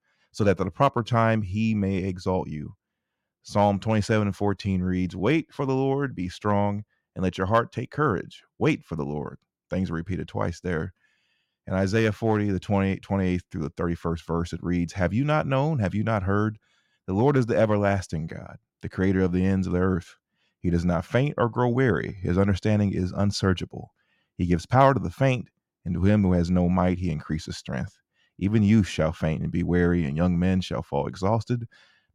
so that at the proper time He may exalt you." Psalm twenty seven and fourteen reads, "Wait for the Lord, be strong, and let your heart take courage. Wait for the Lord." Things are repeated twice there. In Isaiah forty, the twenty eighth through the thirty first verse, it reads, "Have you not known? Have you not heard? The Lord is the everlasting God, the Creator of the ends of the earth." He does not faint or grow weary. His understanding is unsearchable. He gives power to the faint, and to him who has no might, he increases strength. Even youth shall faint and be weary, and young men shall fall exhausted.